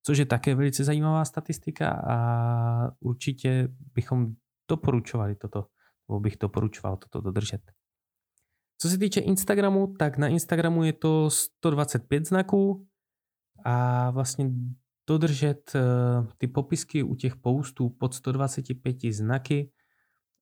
Což je také velice zajímavá statistika a určitě bychom doporučovali toto, nebo bych to poručoval toto dodržet. Co se týče Instagramu, tak na Instagramu je to 125 znaků a vlastně dodržet ty popisky u těch poustů pod 125 znaky